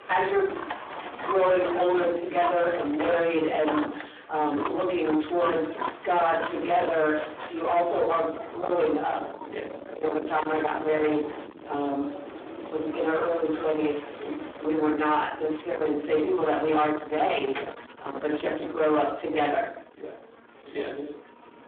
as you're growing older together and married and um, looking toward God together, you also are growing up. Yeah. You know, when Todd and I got married, um when in our early twenties we were not necessarily the same people that we are today. Yeah. Um, but you have to grow up together. Yeah. And yeah. We did.